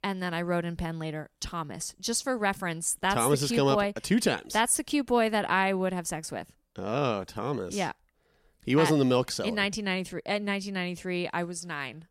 And then I wrote in pen later, Thomas. Just for reference. That's Thomas the has cute come boy. up two times. That's the cute boy that I would have sex with. Oh, Thomas. Yeah. He at, wasn't the milk seller. In nineteen ninety three in nineteen ninety three